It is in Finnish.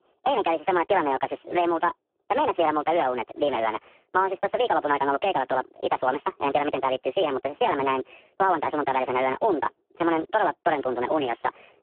eilen kävi se semmoinen tilanne, joka siis vei multa, tai meinas viedä multa yöunet viime yönä. Mä oon siis tuossa viikonlopun aikana ollut keikalla tuolla Itä-Suomessa, ja en tiedä miten tämä liittyy siihen, mutta siis siellä mä näin lauantai sunnuntai välisenä yönä unta. Semmoinen todella todentuntunen uni, jossa